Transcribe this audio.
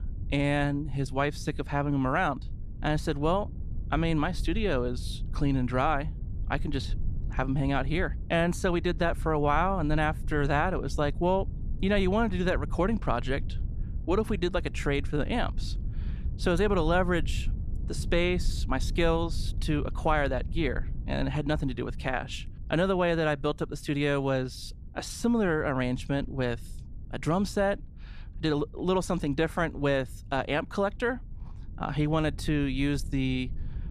and his wife's sick of having him around. And I said, Well, I mean, my studio is clean and dry. I can just have him hang out here. And so we did that for a while. And then after that, it was like, Well, you know, you wanted to do that recording project. What if we did like a trade for the amps? So I was able to leverage the space, my skills to acquire that gear. And it had nothing to do with cash. Another way that I built up the studio was a similar arrangement with a drum set i did a l- little something different with uh, amp collector uh, he wanted to use the